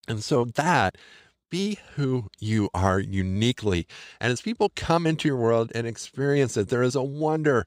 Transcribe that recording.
And so, that be who you are uniquely. And as people come into your world and experience it, there is a wonder